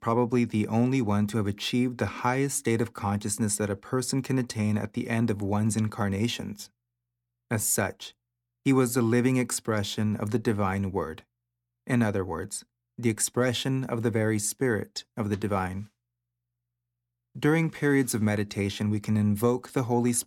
probably the only one to have achieved the highest state of consciousness that a person can attain at the end of one's incarnations. As such, he was the living expression of the divine word. In other words, the expression of the very spirit of the divine. During periods of meditation, we can invoke the Holy